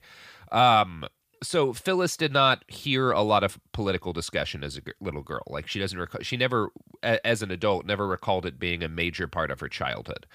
um so Phyllis did not hear a lot of political discussion as a little girl. Like she doesn't, recall, she never, as an adult, never recalled it being a major part of her childhood.